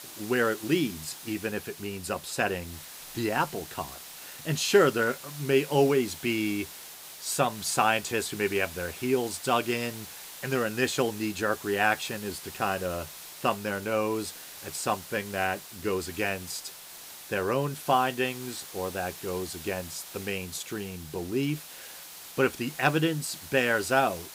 Where it leads, even if it means upsetting the apple cart. And sure, there may always be some scientists who maybe have their heels dug in, and their initial knee jerk reaction is to kind of thumb their nose at something that goes against their own findings or that goes against the mainstream belief. But if the evidence bears out